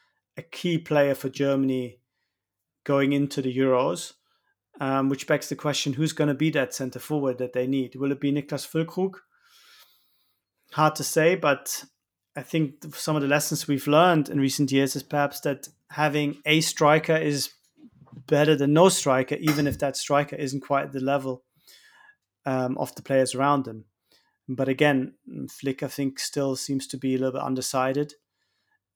a key player for Germany. Going into the Euros, um, which begs the question: Who's going to be that centre forward that they need? Will it be Niklas Füllkrug? Hard to say, but I think some of the lessons we've learned in recent years is perhaps that having a striker is better than no striker, even if that striker isn't quite the level um, of the players around them. But again, Flick I think still seems to be a little bit undecided,